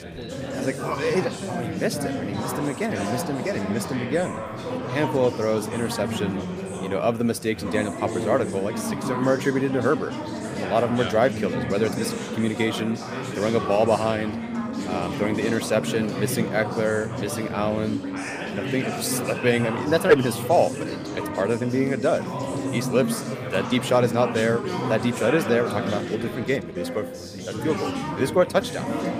and I was like, oh, it, "Oh, he missed him, and he missed him again, and he missed him again, and he missed him again." handful of throws, interception. You know, of the mistakes in Daniel Popper's article, like six of them are attributed to Herbert, and a lot of them yeah. were drive killers. Whether it's miscommunication, throwing a ball behind, um, throwing the interception, missing Eckler, missing Allen, you know, thing, slipping. I mean, that's not even his fault, but it, it's part of him being a dud. He slips. That deep shot is not there. That deep shot is there. We're talking about a whole different game. Maybe they score a field goal. Maybe they score a touchdown.